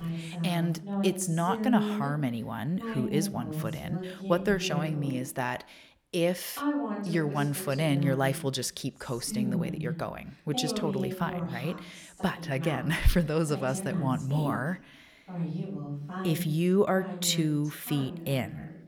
And it's not going to harm anyone who is one foot in. What they're showing me is that if you're one foot in, your life will just keep coasting the way that you're going, which is totally fine, right? But again, for those of us that want more, if you are two feet in